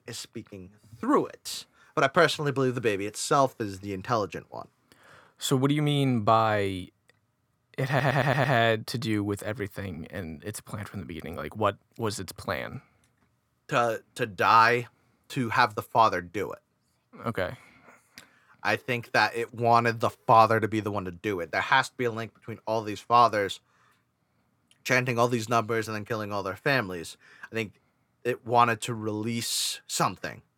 is speaking through it but i personally believe the baby itself is the intelligent one so what do you mean by it had to do with everything and it's planned from the beginning like what was its plan to, to die to have the father do it okay i think that it wanted the father to be the one to do it there has to be a link between all these fathers chanting all these numbers and then killing all their families i think it wanted to release something